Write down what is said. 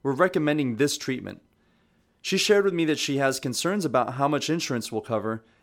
we're recommending this treatment. She shared with me that she has concerns about how much insurance will cover